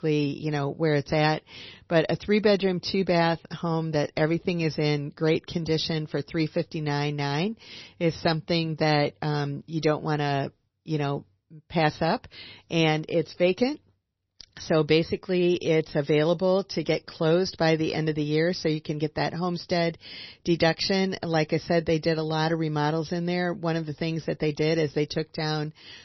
you know where it's at but a three bedroom two bath home that everything is in great condition for three fifty dollars is something that um, you don't want to you know pass up and it's vacant so basically, it's available to get closed by the end of the year so you can get that homestead deduction. Like I said, they did a lot of remodels in there. One of the things that they did is they took down